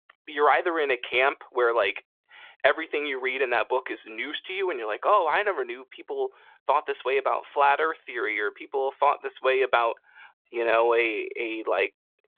you're either in a camp where like everything you read in that book is news to you and you're like oh i never knew people thought this way about flat earth theory or people thought this way about you know a a like, like